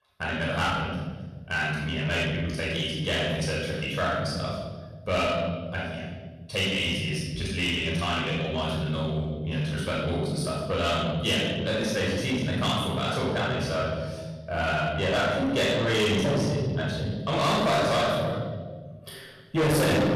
And it never happened, and you know maybe people take it easy again if it's a tricky track and stuff. But I, yeah, you know, taking it easy is just leaving a tiny bit more margin than normal, you know, to respect the walls and stuff. But um, yeah, at this stage of the season, they can't afford that at all, can they? So, uh, yeah, that could get really tasty. Actually, I'm, I'm quite excited for it. Yeah, same.